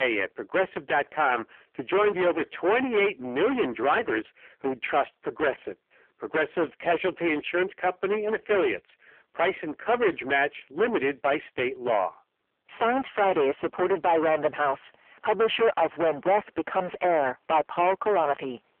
at Progressive.com to join the over 28 million drivers who trust Progressive. Progressive Casualty Insurance Company and Affiliates. Price and coverage match limited by state law. Science Friday is supported by Random House. Publisher of When Breath Becomes Air by Paul Kalanithi.